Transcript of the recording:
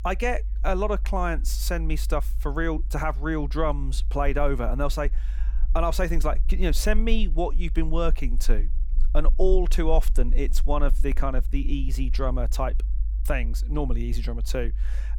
I get a lot of clients send me stuff for real to have real drums played over and they'll say and I'll say things like, you know, send me what you've been working to and all too often it's one of the kind of the easy drummer type things, normally easy drummer too.